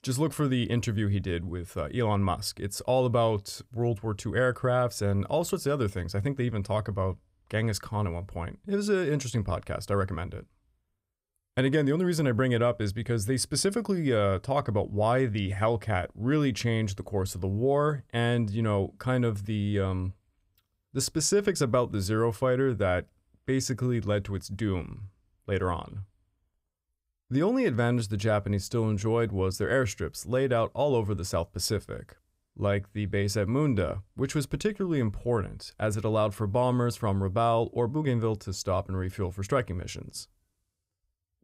Just look for the interview he did with uh, Elon Musk. It's all about World War II aircrafts and all sorts of other things. I think they even talk about Genghis Khan at one point. It was an interesting podcast. I recommend it. And again, the only reason I bring it up is because they specifically uh, talk about why the Hellcat really changed the course of the war, and you know, kind of the um, the specifics about the Zero Fighter that basically led to its doom later on. The only advantage the Japanese still enjoyed was their airstrips laid out all over the South Pacific, like the base at Munda, which was particularly important as it allowed for bombers from Rabaul or Bougainville to stop and refuel for striking missions.